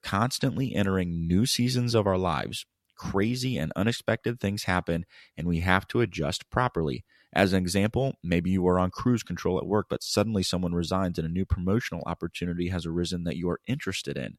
constantly entering new seasons of our lives. Crazy and unexpected things happen, and we have to adjust properly. As an example, maybe you were on cruise control at work, but suddenly someone resigns and a new promotional opportunity has arisen that you are interested in.